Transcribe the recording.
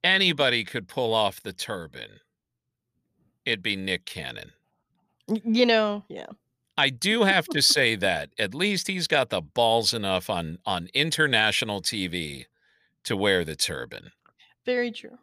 anybody could pull off the turban it'd be nick cannon you know yeah i do have to say that at least he's got the balls enough on on international tv to wear the turban very